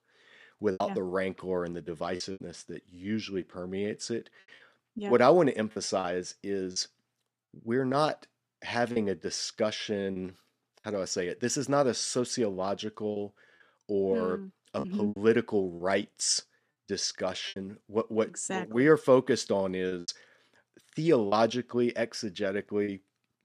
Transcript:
without yeah. the rancor and the divisiveness that usually permeates it. Yeah. What I want to emphasize is we're not having a discussion, how do I say it? This is not a sociological or no. mm-hmm. a political rights discussion. What what exactly. we are focused on is theologically exegetically